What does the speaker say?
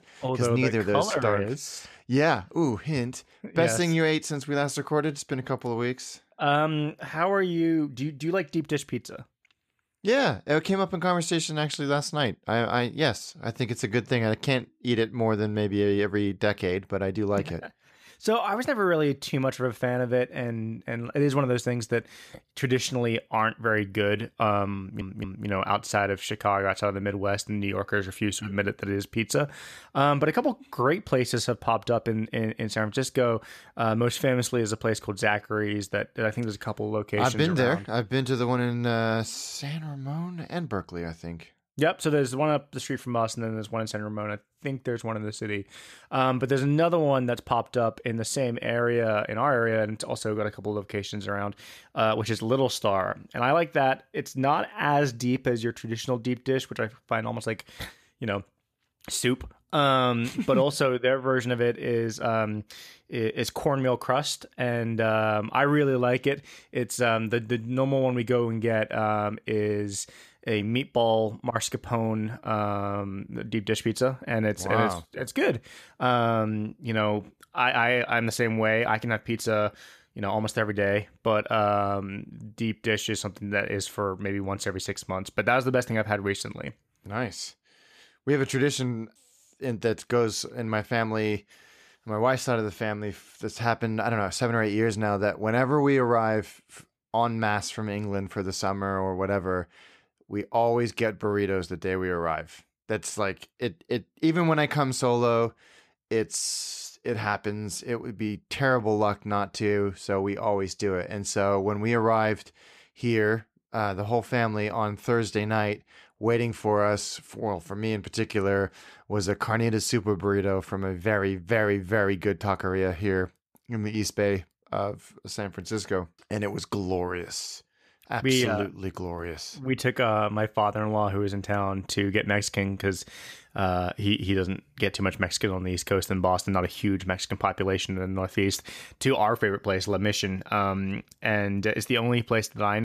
cuz neither of those stars yeah ooh hint best yes. thing you ate since we last recorded it's been a couple of weeks um how are you do you, do you like deep dish pizza yeah it came up in conversation actually last night i i yes i think it's a good thing i can't eat it more than maybe every decade but i do like it So I was never really too much of a fan of it, and, and it is one of those things that traditionally aren't very good, um, you know, outside of Chicago, outside of the Midwest. And New Yorkers refuse to admit it, that it is pizza. Um, but a couple of great places have popped up in, in, in San Francisco. Uh, most famously is a place called Zachary's that I think there's a couple of locations. I've been around. there. I've been to the one in uh, San Ramon and Berkeley, I think. Yep, so there's one up the street from us, and then there's one in San Ramon. I think there's one in the city. Um, but there's another one that's popped up in the same area, in our area, and it's also got a couple of locations around, uh, which is Little Star. And I like that. It's not as deep as your traditional deep dish, which I find almost like, you know, soup. Um, but also their version of it is um, is cornmeal crust, and um, I really like it. It's um, the the normal one we go and get um, is a meatball marscapone um, deep dish pizza, and it's wow. and it's it's good. Um, you know, I I am the same way. I can have pizza, you know, almost every day. But um, deep dish is something that is for maybe once every six months. But that was the best thing I've had recently. Nice. We have a tradition. And that goes in my family, my wife's side of the family This happened I don't know seven or eight years now that whenever we arrive en masse from England for the summer or whatever, we always get burritos the day we arrive. That's like it it even when I come solo it's it happens it would be terrible luck not to, so we always do it and so when we arrived here. Uh, the whole family on Thursday night, waiting for us—well, for, for me in particular—was a carnita super burrito from a very, very, very good taqueria here in the East Bay of San Francisco, and it was glorious, absolutely we, uh, glorious. We took uh, my father-in-law, who was in town, to get Mexican because. Uh, he, he doesn't get too much Mexican on the East Coast in Boston. Not a huge Mexican population in the Northeast. To our favorite place, La Mission. Um, and it's the only place that I